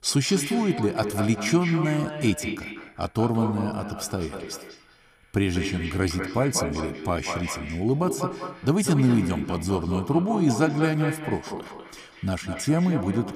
Существует ли отвлеченная этика? оторванная от обстоятельств. Прежде чем грозить пальцем или поощрительно улыбаться, давайте наведем подзорную трубу и заглянем в прошлое. Нашей темой будет